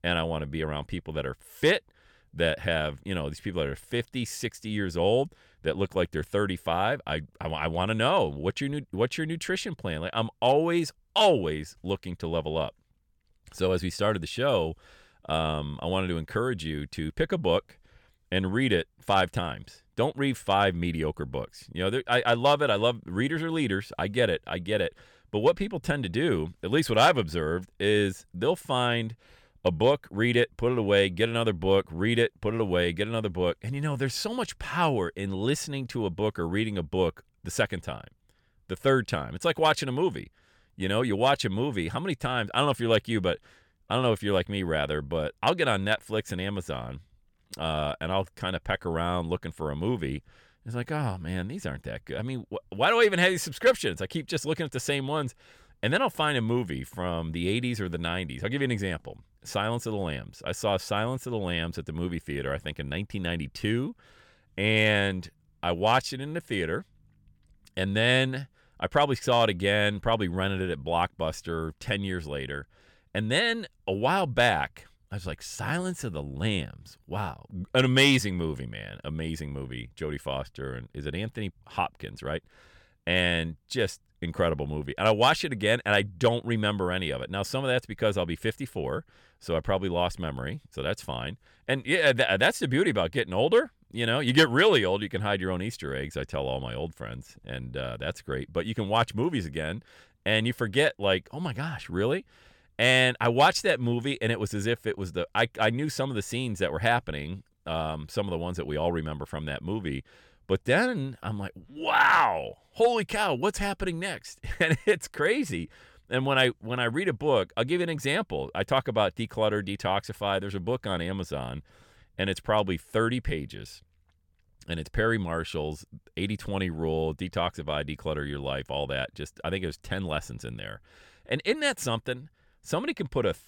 and i want to be around people that are fit that have you know these people that are 50 60 years old that look like they're 35 i, I, I want to know what's your, nu- what's your nutrition plan like i'm always always looking to level up so as we started the show um, i wanted to encourage you to pick a book and read it 5 times. Don't read 5 mediocre books. You know, I I love it. I love readers are leaders. I get it. I get it. But what people tend to do, at least what I've observed, is they'll find a book, read it, put it away, get another book, read it, put it away, get another book. And you know, there's so much power in listening to a book or reading a book the second time, the third time. It's like watching a movie. You know, you watch a movie how many times? I don't know if you're like you, but I don't know if you're like me rather, but I'll get on Netflix and Amazon uh, and I'll kind of peck around looking for a movie. It's like, oh man, these aren't that good. I mean, wh- why do I even have these subscriptions? I keep just looking at the same ones. And then I'll find a movie from the 80s or the 90s. I'll give you an example Silence of the Lambs. I saw Silence of the Lambs at the movie theater, I think, in 1992. And I watched it in the theater. And then I probably saw it again, probably rented it at Blockbuster 10 years later. And then a while back, I was like Silence of the Lambs. Wow, an amazing movie, man! Amazing movie. Jodie Foster and is it Anthony Hopkins, right? And just incredible movie. And I watch it again, and I don't remember any of it now. Some of that's because I'll be 54, so I probably lost memory. So that's fine. And yeah, th- that's the beauty about getting older. You know, you get really old, you can hide your own Easter eggs. I tell all my old friends, and uh, that's great. But you can watch movies again, and you forget. Like, oh my gosh, really? And I watched that movie and it was as if it was the, I, I knew some of the scenes that were happening, um, some of the ones that we all remember from that movie. But then I'm like, wow, holy cow, what's happening next? And it's crazy. And when I when I read a book, I'll give you an example. I talk about Declutter, Detoxify. There's a book on Amazon and it's probably 30 pages and it's Perry Marshall's 80-20 rule, detoxify, declutter your life, all that. Just, I think it was 10 lessons in there. And isn't that something? Somebody can put a